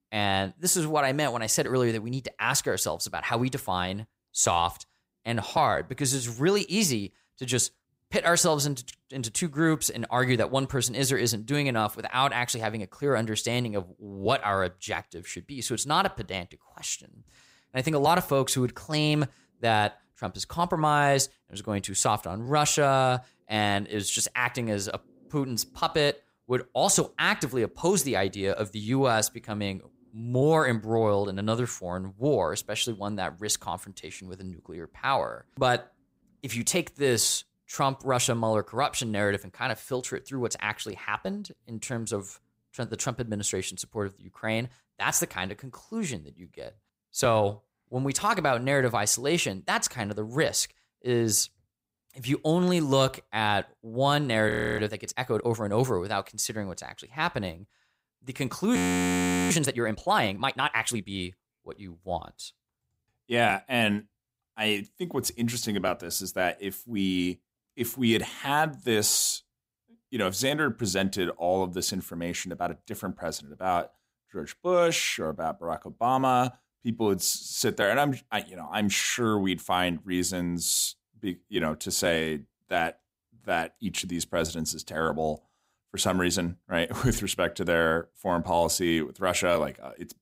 And this is what I meant when I said earlier that we need to ask ourselves about how we define soft. And hard because it's really easy to just pit ourselves into, into two groups and argue that one person is or isn't doing enough without actually having a clear understanding of what our objective should be. So it's not a pedantic question. And I think a lot of folks who would claim that Trump is compromised and is going too soft on Russia and is just acting as a Putin's puppet would also actively oppose the idea of the US becoming. More embroiled in another foreign war, especially one that risks confrontation with a nuclear power. But if you take this Trump, Russia, Mueller, corruption narrative and kind of filter it through what's actually happened in terms of the Trump administration support of the Ukraine, that's the kind of conclusion that you get. So when we talk about narrative isolation, that's kind of the risk: is if you only look at one narrative that gets echoed over and over without considering what's actually happening the conclusions that you're implying might not actually be what you want. Yeah, and I think what's interesting about this is that if we if we had had this you know if Xander presented all of this information about a different president about George Bush or about Barack Obama, people would sit there and I'm I, you know I'm sure we'd find reasons be, you know to say that that each of these presidents is terrible. For some reason right with respect to their foreign policy with russia like uh, it's,